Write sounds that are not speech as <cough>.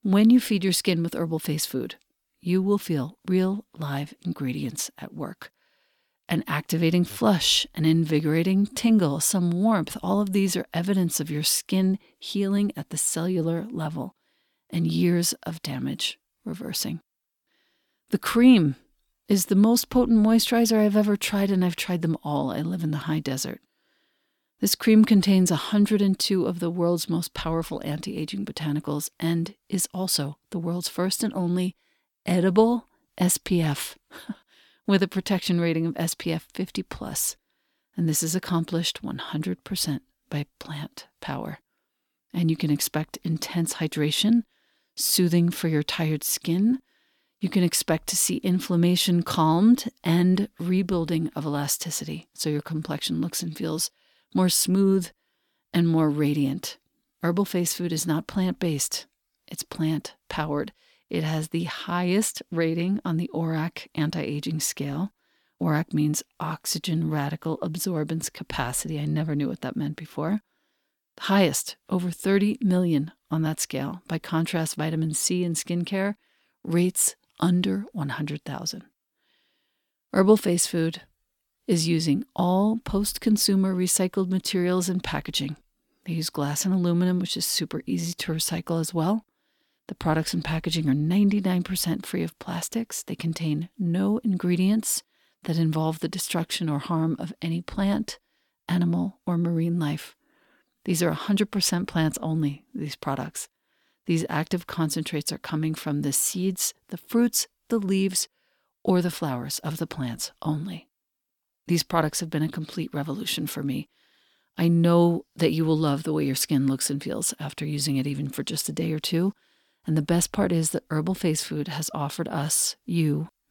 When you feed your skin with herbal face food, you will feel real live ingredients at work. An activating flush, an invigorating tingle, some warmth, all of these are evidence of your skin healing at the cellular level and years of damage reversing. The cream is the most potent moisturizer I've ever tried, and I've tried them all. I live in the high desert. This cream contains 102 of the world's most powerful anti aging botanicals and is also the world's first and only edible SPF <laughs> with a protection rating of SPF 50. Plus. And this is accomplished 100% by plant power. And you can expect intense hydration, soothing for your tired skin. You can expect to see inflammation calmed and rebuilding of elasticity so your complexion looks and feels. More smooth, and more radiant. Herbal face food is not plant based; it's plant powered. It has the highest rating on the ORAC anti-aging scale. ORAC means oxygen radical absorbance capacity. I never knew what that meant before. Highest over thirty million on that scale. By contrast, vitamin C in skincare rates under one hundred thousand. Herbal face food. Is using all post consumer recycled materials and packaging. They use glass and aluminum, which is super easy to recycle as well. The products and packaging are 99% free of plastics. They contain no ingredients that involve the destruction or harm of any plant, animal, or marine life. These are 100% plants only, these products. These active concentrates are coming from the seeds, the fruits, the leaves, or the flowers of the plants only. These products have been a complete revolution for me. I know that you will love the way your skin looks and feels after using it, even for just a day or two. And the best part is that Herbal Face Food has offered us, you,